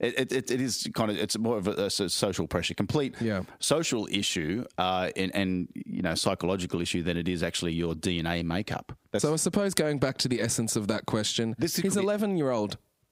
it, it it it is kind of it's more of a, a social pressure, complete yeah, social issue, uh, and, and you know, psychological issue than it is actually your DNA makeup. That's so I suppose going back to the essence of that question, he's eleven be, year old.